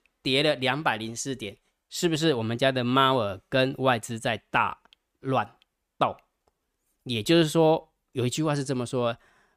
跌了两百零四点。是不是我们家的猫儿跟外资在大乱斗？也就是说，有一句话是这么说